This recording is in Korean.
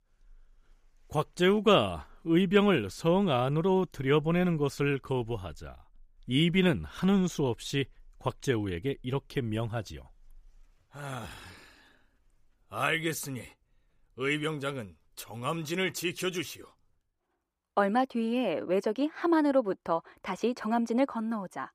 곽재우가 의병을 성 안으로 들여보내는 것을 거부하자, 이비는 하는 수 없이 곽재우에게 이렇게 명하지요. 하, 아, 알겠으니, 의병장은 정암진을 지켜주시오. 얼마 뒤에 외적이 함안으로부터 다시 정암진을 건너오자,